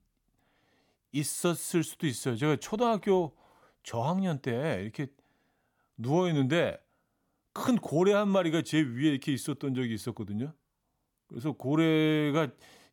있었을 수도 있어요. 저 초등학교, 저학년 때 이렇게 누워있는데 큰 고래 한 마리가 제 위에 이렇게 있었던 적이 있었거든요. 그래서 고래가